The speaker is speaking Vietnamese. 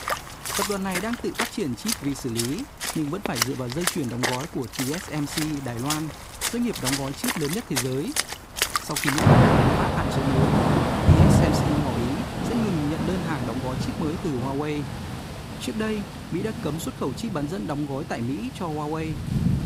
Tập đoàn này đang tự phát triển chip vì xử lý, nhưng vẫn phải dựa vào dây chuyển đóng gói của TSMC Đài Loan, doanh nghiệp đóng gói chip lớn nhất thế giới. Sau khi Mỹ áp đặt biện pháp hạn chế mới, TSMC ngỏ ý sẽ ngừng nhận đơn hàng đóng gói chip mới từ Huawei. Trước đây, Mỹ đã cấm xuất khẩu chip bán dẫn đóng gói tại Mỹ cho Huawei,